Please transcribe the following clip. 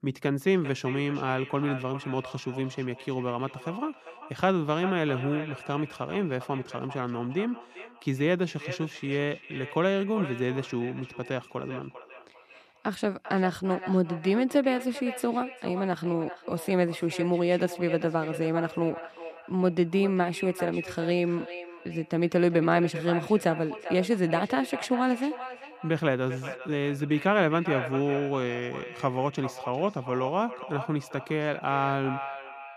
מתכנסים ושומעים על כל מיני דברים שמאוד חשובים שהם יכירו ברמת החברה אחד הדברים האלה הוא מחקר מתחרים ואיפה המתחרים שלנו עומדים כי זה ידע שחשוב שיהיה לכל הארגון וזה ידע שהוא מתפתח כל הזמן. עכשיו אנחנו מודדים את זה באיזושהי צורה האם אנחנו עושים איזשהו שימור ידע סביב הדבר הזה אם אנחנו מודדים משהו אצל המתחרים זה תמיד תלוי במה הם משחררים החוצה אבל יש איזה דאטה שקשורה לזה. בהחלט אז זה בעיקר רלוונטי עבור אה, חברות שנסחרות אבל לא רק אנחנו נסתכל על